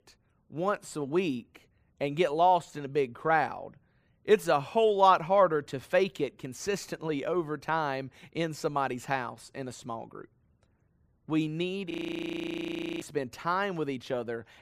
once a week and get lost in a big crowd. It's a whole lot harder to fake it consistently over time in somebody's house in a small group we need to spend time with each other